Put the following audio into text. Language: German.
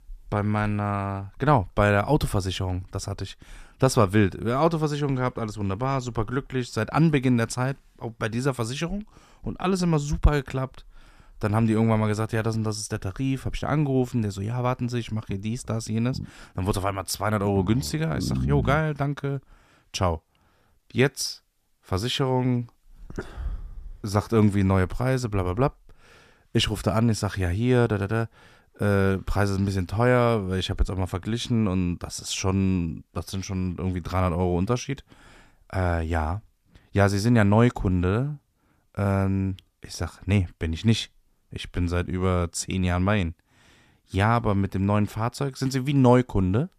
Bei meiner, genau, bei der Autoversicherung, das hatte ich. Das war wild. Wir Autoversicherung gehabt, alles wunderbar, super glücklich, seit Anbeginn der Zeit, auch bei dieser Versicherung, und alles immer super geklappt. Dann haben die irgendwann mal gesagt, ja, das und das ist der Tarif, habe ich da angerufen, der so, ja, warten Sie, ich mache hier dies, das, jenes. Dann wurde es auf einmal 200 Euro günstiger. Ich sage, jo, geil, danke, ciao. Jetzt Versicherung. Sagt irgendwie neue Preise, bla bla bla. Ich rufe da an, ich sage ja hier, da da da. Äh, Preise sind ein bisschen teuer, ich habe jetzt auch mal verglichen und das ist schon, das sind schon irgendwie 300 Euro Unterschied. Äh, ja, ja, Sie sind ja Neukunde. Äh, ich sage, nee bin ich nicht. Ich bin seit über zehn Jahren bei Ihnen. Ja, aber mit dem neuen Fahrzeug sind Sie wie Neukunde